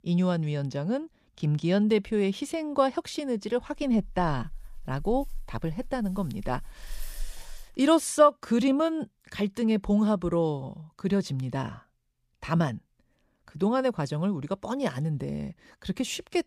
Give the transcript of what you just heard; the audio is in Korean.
이뇨환 위원장은 김기현 대표의 희생과 혁신 의지를 확인했다라고 답을 했다는 겁니다 이로써 그림은 갈등의 봉합으로 그려집니다 다만 그동안의 과정을 우리가 뻔히 아는데 그렇게 쉽게